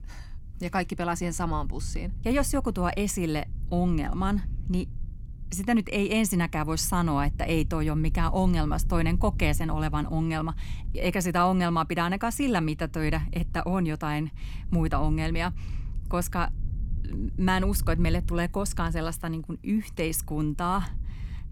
ja kaikki pelaa siihen samaan pussiin. Ja jos joku tuo esille ongelman, niin sitä nyt ei ensinnäkään voi sanoa, että ei toi ole mikään ongelma, toinen kokee sen olevan ongelma. Eikä sitä ongelmaa pidä ainakaan sillä mitätöidä, että on jotain muita ongelmia, koska Mä en usko, että meille tulee koskaan sellaista niin kuin yhteiskuntaa,